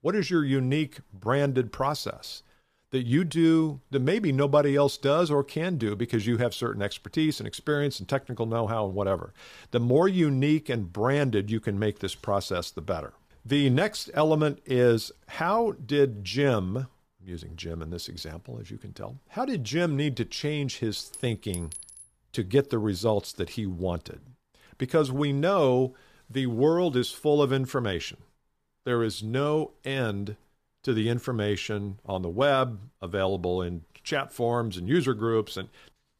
What is your unique branded process that you do that maybe nobody else does or can do because you have certain expertise and experience and technical know how and whatever? The more unique and branded you can make this process, the better. The next element is how did Jim? using jim in this example as you can tell how did jim need to change his thinking to get the results that he wanted because we know the world is full of information there is no end to the information on the web available in chat forms and user groups and